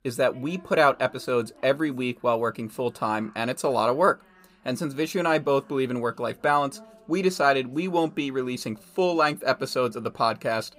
is that we put out episodes every week while working full-time and it's a lot of work and since Vishu and I both believe in work life balance, we decided we won't be releasing full length episodes of the podcast